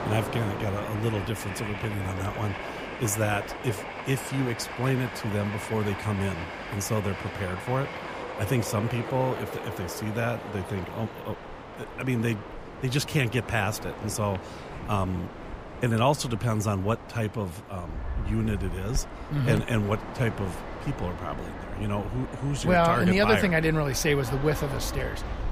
And I've kind of got a, a little difference of opinion on that one. Is that if if you explain it to them before they come in, and so they're prepared for it, I think some people if the, if they see that they think oh, oh, I mean they they just can't get past it, and so. Um, and it also depends on what type of um, unit it is mm-hmm. and, and what type of people are probably in there. You know, who, who's your well, target Well, and the other buyer. thing I didn't really say was the width of the stairs.